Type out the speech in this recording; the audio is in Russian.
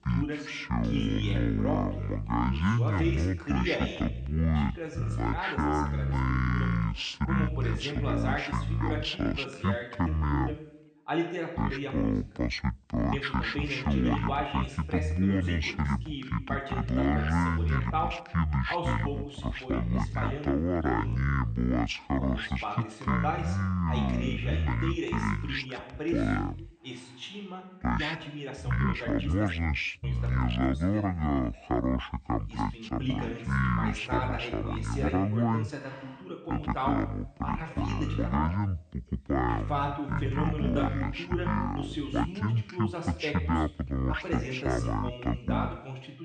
все новое в магазине, ну, то есть это будет начальный средний ценовой сегмент со скидками, то есть, по, по сути, по, чаще всего либо какие-то бонусы, либо какие-то предложения, либо скидочные, либо прошлогодние товары они бывают с хорошей скидкой, и мы на них периодически попадаем. То есть есть возможность незадорого хороший комплект собрать. И самый-самый недорогой это когда мы приходим в магазин, покупаем индивидуально себе ботинки под себя, потому что это самый такой